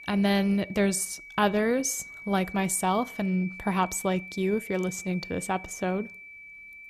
and then there's others like myself and perhaps like you if you're listening to this episode